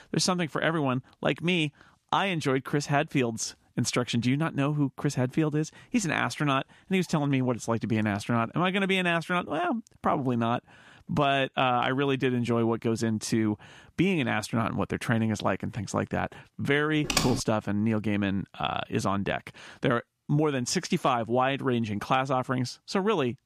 There's something for everyone. Like me, I enjoyed Chris Hadfield's. Instruction. Do you not know who Chris Hadfield is? He's an astronaut and he was telling me what it's like to be an astronaut. Am I going to be an astronaut? Well, probably not. But uh, I really did enjoy what goes into being an astronaut and what their training is like and things like that. Very cool stuff. And Neil Gaiman uh, is on deck. There are more than 65 wide ranging class offerings. So, really,